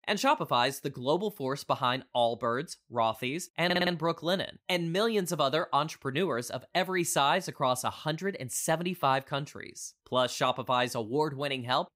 and Shopify's the global force behind Allbirds, Rothy's, and Brooklinen, and millions of other entrepreneurs of every size across 175 countries. Plus, Shopify's award-winning help